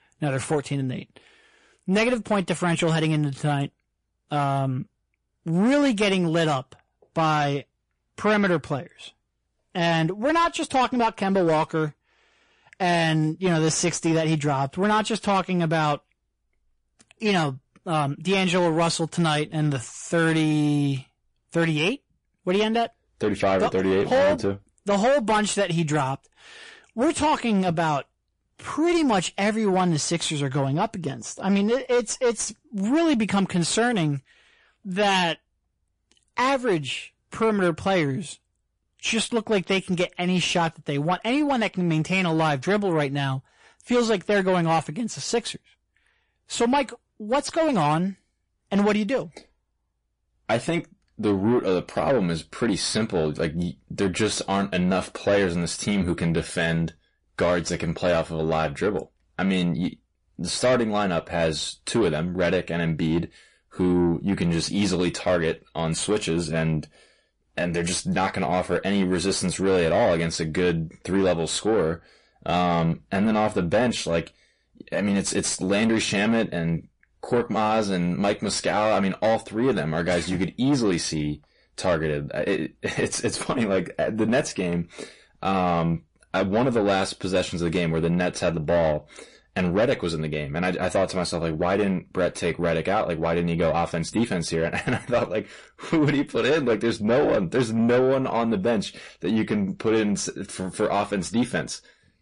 now they're 14 and eight. Negative point differential heading into tonight. Um, really getting lit up by perimeter players, and we're not just talking about Kemba Walker. And you know the sixty that he dropped. We're not just talking about, you know, um, D'Angelo Russell tonight and the 30, 38? What do you end at? Thirty-five the or thirty-eight? Whole, or the whole bunch that he dropped. We're talking about pretty much everyone the Sixers are going up against. I mean, it, it's it's really become concerning that average perimeter players. Just look like they can get any shot that they want. Anyone that can maintain a live dribble right now feels like they're going off against the Sixers. So, Mike, what's going on, and what do you do? I think the root of the problem is pretty simple. Like there just aren't enough players in this team who can defend guards that can play off of a live dribble. I mean, you, the starting lineup has two of them, Redick and Embiid, who you can just easily target on switches and. And they're just not going to offer any resistance really at all against a good three-level scorer. Um, and then off the bench, like, I mean, it's it's Landry Shamit and Cork Maz and Mike Moscow. I mean, all three of them are guys you could easily see targeted. It, it's it's funny, like at the Nets game, um, at one of the last possessions of the game where the Nets had the ball. And Redick was in the game, and I, I thought to myself, like, why didn't Brett take Redick out? Like, why didn't he go offense defense here? And, and I thought, like, who would he put in? Like, there's no one, there's no one on the bench that you can put in for, for offense defense.